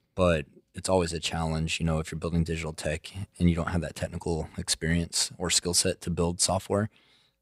but it's always a challenge. You know, if you're building digital tech and you don't have that technical experience or skill set to build software,